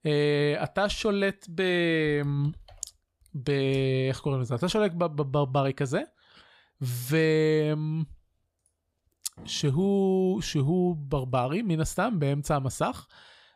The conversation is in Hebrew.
אתה שולט ב... ب... ب... איך קוראים לזה? אתה שולט בברברי כזה. ו... שהוא, שהוא ברברי מן הסתם באמצע המסך.